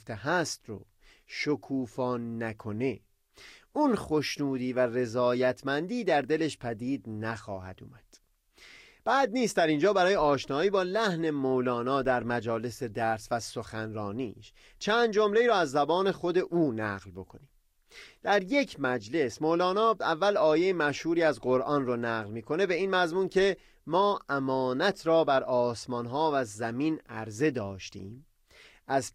هست رو شکوفا نکنه اون خوشنودی و رضایتمندی در دلش پدید نخواهد اومد بعد نیست در اینجا برای آشنایی با لحن مولانا در مجالس درس و سخنرانیش چند جمله را از زبان خود او نقل بکنیم در یک مجلس مولانا اول آیه مشهوری از قرآن را نقل میکنه به این مضمون که ما امانت را بر آسمان ها و زمین عرضه داشتیم از